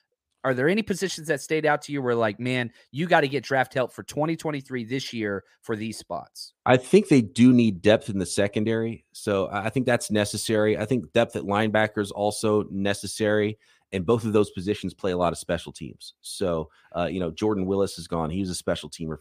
are there any positions that stayed out to you where, like, man, you got to get draft help for 2023 this year for these spots? I think they do need depth in the secondary. So I think that's necessary. I think depth at linebackers also necessary. And both of those positions play a lot of special teams. So, uh, you know, Jordan Willis is gone. He was a special teamer